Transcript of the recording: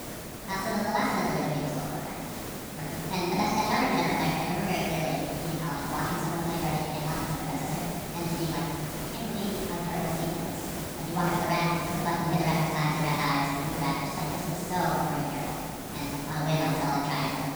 Uh, so, the, the last one that really hooked me was World of Warcraft. Uh-huh. And but yes. that that genre in general, I I remember very clearly being in college and watching someone play Dark Age of Camelot, which is like a predecessor, and just being like, I can't believe how terrible this gameplay looks. Like you walk up to the rat, you click the button, you hit the rat six times, the rat dies, you loot the rat. It was just like it just looks so boring and terrible. And on a whim, I installed it and tried it, and it was like,